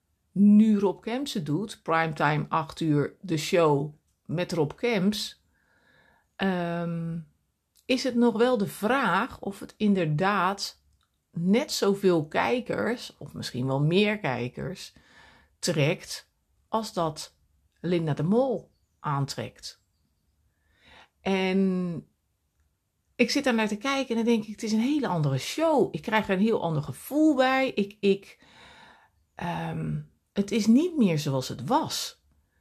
nu Rob Kemp het doet, Primetime 8 uur, de show met Rob Kemp. Um is het nog wel de vraag of het inderdaad net zoveel kijkers, of misschien wel meer kijkers, trekt als dat Linda de Mol aantrekt? En ik zit dan daar naar te kijken en dan denk ik: het is een hele andere show. Ik krijg er een heel ander gevoel bij. Ik, ik, um, het is niet meer zoals het was.